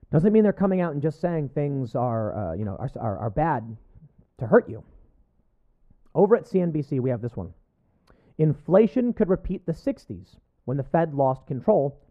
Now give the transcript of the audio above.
doesn't mean they're coming out and just saying things are uh, you know are, are, are bad to hurt you over at cnbc we have this one inflation could repeat the 60s when the Fed lost control,